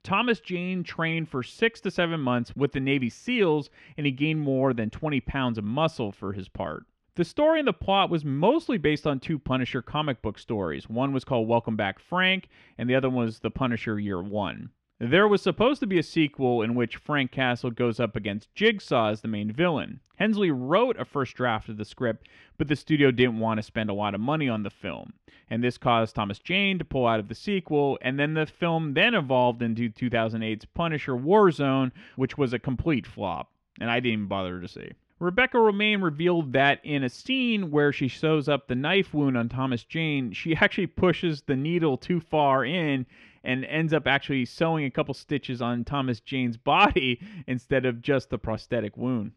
Thomas Jane trained for 6 to 7 months with the Navy Seals and he gained more than 20 pounds of muscle for his part. The story and the plot was mostly based on two Punisher comic book stories. One was called Welcome Back Frank and the other one was The Punisher Year 1 there was supposed to be a sequel in which frank castle goes up against jigsaw as the main villain hensley wrote a first draft of the script but the studio didn't want to spend a lot of money on the film and this caused thomas jane to pull out of the sequel and then the film then evolved into 2008's punisher warzone which was a complete flop and i didn't even bother to see rebecca romaine revealed that in a scene where she sews up the knife wound on thomas jane she actually pushes the needle too far in and ends up actually sewing a couple stitches on thomas jane's body instead of just the prosthetic wound